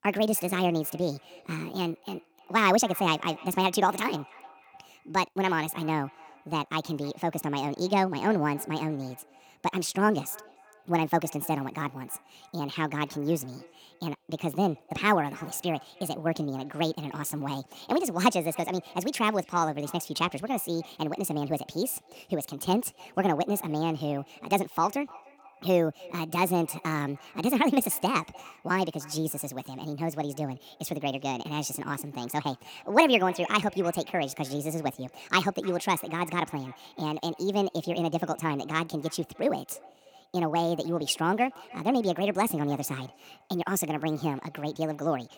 our greatest desire needs to be. Uh, and and wow, I wish I could say I I that's my attitude all the time. But when I'm honest, I know that I can be focused on my own ego, my own wants, my own needs. But I'm strongest when i'm focused instead on what god wants and how god can use me and because then the power of the holy spirit is at work in me in a great and an awesome way and we just watch as this goes i mean as we travel with paul over these next few chapters we're going to see and witness a man who is at peace who is content we're going to witness a man who uh, doesn't falter who uh, doesn't um, uh, doesn't hardly miss a step why because Jesus is with him and he knows what he's doing is for the greater good and that's just an awesome thing. So hey, whatever you're going through, I hope you will take courage because Jesus is with you. I hope that you will trust that God's got a plan and and even if you're in a difficult time that God can get you through it in a way that you will be stronger. Uh, there may be a greater blessing on the other side. And you're also going to bring him a great deal of glory